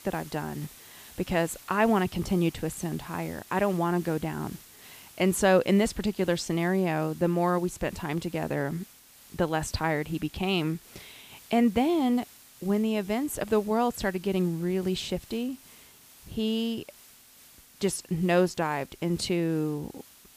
that I've done because I wanna continue to ascend higher. I don't want to go down. And so, in this particular scenario, the more we spent time together, the less tired he became. And then, when the events of the world started getting really shifty, he just nosedived into